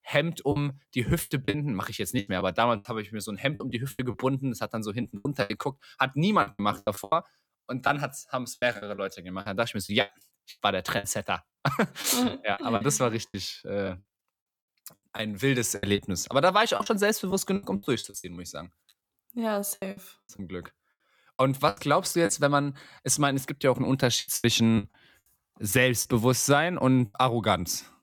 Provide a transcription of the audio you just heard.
Hemd um die Hüfte binden, mache ich jetzt nicht mehr. Aber damals habe ich mir so ein Hemd um die Hüfte gebunden. Das hat dann so hinten runter geguckt. Hat niemand gemacht davor. Und dann haben es mehrere Leute gemacht. Da dachte ich mir so, ja, ich war der Trendsetter. Ja, aber das war richtig... Äh, ein wildes Erlebnis. Aber da war ich auch schon selbstbewusst genug, um es durchzuziehen, muss ich sagen. Ja, safe. Zum Glück. Und was glaubst du jetzt, wenn man, ich meine, es gibt ja auch einen Unterschied zwischen Selbstbewusstsein und Arroganz.